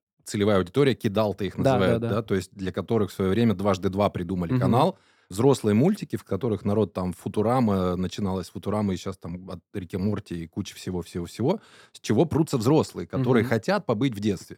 целевая аудитория, кидал-то их называют, да, да, да. Да? то есть для которых в свое время дважды два придумали угу. канал. Взрослые мультики, в которых народ там, футурама, начиналась футурама, и сейчас там от реки Мурти и куча всего-всего-всего, с чего прутся взрослые, которые угу. хотят побыть в детстве.